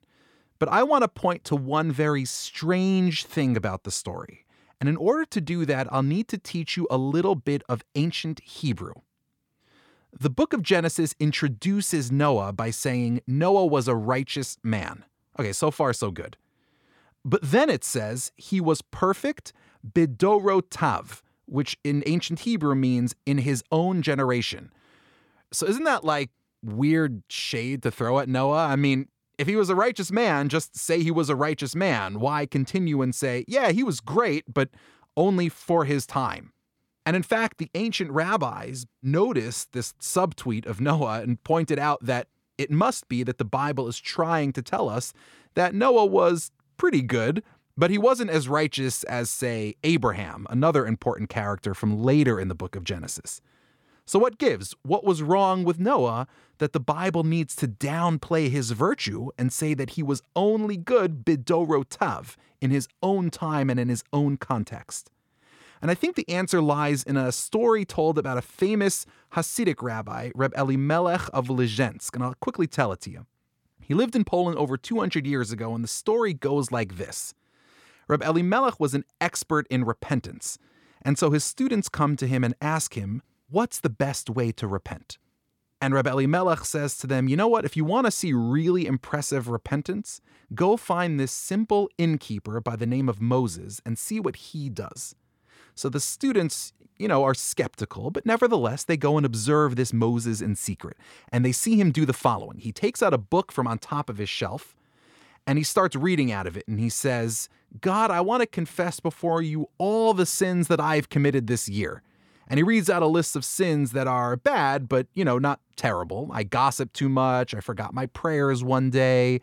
but i want to point to one very strange thing about the story and in order to do that i'll need to teach you a little bit of ancient hebrew the book of genesis introduces noah by saying noah was a righteous man okay so far so good but then it says he was perfect bidorotav which in ancient hebrew means in his own generation so isn't that like weird shade to throw at noah i mean if he was a righteous man, just say he was a righteous man. Why continue and say, yeah, he was great, but only for his time? And in fact, the ancient rabbis noticed this subtweet of Noah and pointed out that it must be that the Bible is trying to tell us that Noah was pretty good, but he wasn't as righteous as, say, Abraham, another important character from later in the book of Genesis so what gives? what was wrong with noah that the bible needs to downplay his virtue and say that he was only good bidorotav in his own time and in his own context? and i think the answer lies in a story told about a famous hasidic rabbi, reb elimelech of lejens, and i'll quickly tell it to you. he lived in poland over 200 years ago, and the story goes like this. reb elimelech was an expert in repentance, and so his students come to him and ask him, What's the best way to repent? And Rabbi Elimelech says to them, you know what? If you want to see really impressive repentance, go find this simple innkeeper by the name of Moses and see what he does. So the students, you know, are skeptical, but nevertheless, they go and observe this Moses in secret and they see him do the following. He takes out a book from on top of his shelf and he starts reading out of it. And he says, God, I want to confess before you all the sins that I've committed this year. And he reads out a list of sins that are bad but, you know, not terrible. I gossiped too much, I forgot my prayers one day,